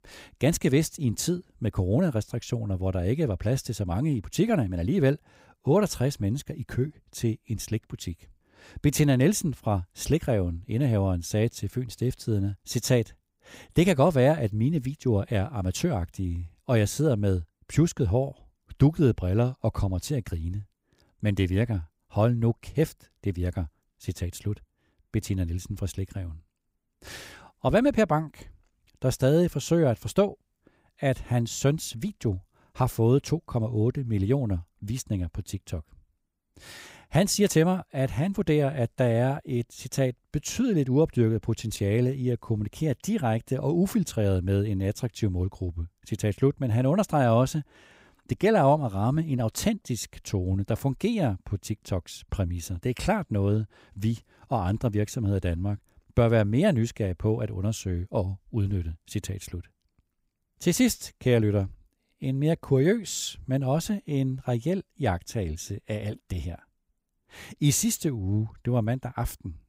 Ganske vist i en tid med coronarestriktioner, hvor der ikke var plads til så mange i butikkerne, men alligevel 68 mennesker i kø til en slikbutik. Bettina Nielsen fra Slikreven, indehaveren, sagde til Fyns Stifttiderne, citat, Det kan godt være, at mine videoer er amatøragtige, og jeg sidder med pjusket hår, dukkede briller og kommer til at grine. Men det virker. Hold nu kæft, det virker. Citat slut. Betina Nielsen fra Slikreven. Og hvad med Per Bank, der stadig forsøger at forstå, at hans søns video har fået 2,8 millioner visninger på TikTok? Han siger til mig, at han vurderer, at der er et, citat, betydeligt uopdyrket potentiale i at kommunikere direkte og ufiltreret med en attraktiv målgruppe. Citat slut. Men han understreger også, det gælder om at ramme en autentisk tone, der fungerer på TikToks præmisser. Det er klart noget, vi og andre virksomheder i Danmark bør være mere nysgerrige på at undersøge og udnytte. Citatslut. Til sidst, kære lytter, en mere kuriøs, men også en reel jagttagelse af alt det her. I sidste uge, det var mandag aften